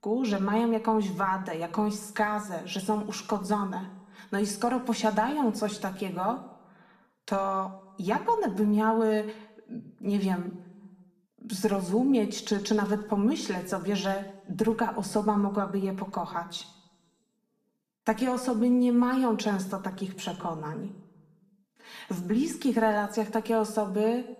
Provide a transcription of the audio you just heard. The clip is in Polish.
że mają jakąś wadę, jakąś skazę, że są uszkodzone. No i skoro posiadają coś takiego, to jak one by miały, nie wiem, zrozumieć, czy, czy nawet pomyśleć sobie, że druga osoba mogłaby je pokochać? Takie osoby nie mają często takich przekonań. W bliskich relacjach takie osoby